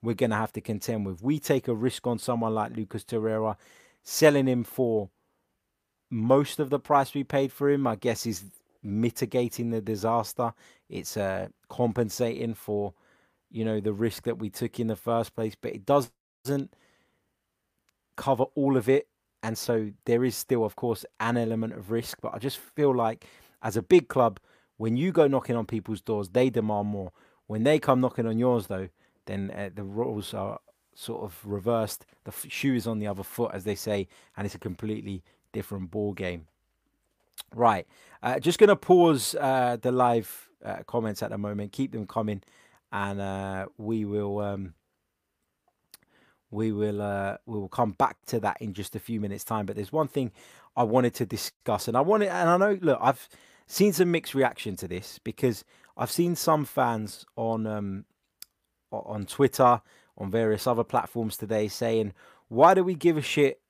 we're going to have to contend with. We take a risk on someone like Lucas Torreira, selling him for most of the price we paid for him. I guess is mitigating the disaster. It's uh, compensating for you know the risk that we took in the first place, but it doesn't cover all of it, and so there is still, of course, an element of risk. But I just feel like. As a big club, when you go knocking on people's doors, they demand more. When they come knocking on yours, though, then uh, the rules are sort of reversed. The f- shoe is on the other foot, as they say, and it's a completely different ball game. Right, uh, just going to pause uh, the live uh, comments at the moment. Keep them coming, and uh, we will um, we will uh, we will come back to that in just a few minutes' time. But there's one thing I wanted to discuss, and I wanted, and I know, look, I've Seen some mixed reaction to this because I've seen some fans on um, on Twitter on various other platforms today saying, "Why do we give a shit